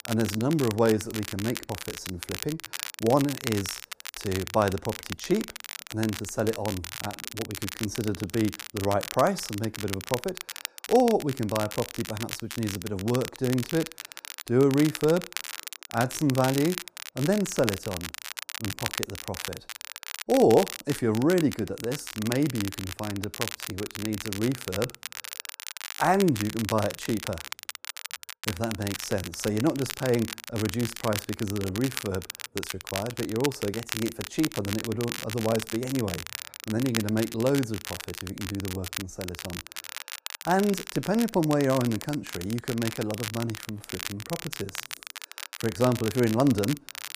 And there's a number of ways that we can make profits in flipping. One is to buy the property cheap and then to sell it on at what we could consider to be the right price and make a bit of a profit. Or we can buy a property perhaps which needs a bit of work doing to it, do a refurb. Add some value and then sell it on and pocket the profit. Or if you're really good at this, maybe you can find a property which needs a refurb and you can buy it cheaper, if that makes sense. So you're not just paying a reduced price because of the refurb that's required, but you're also getting it for cheaper than it would otherwise be anyway. And then you're going to make loads of profit if you can do the work and sell it on. And depending upon where you are in the country, you can make a lot of money from flipping properties. For example, if you're in London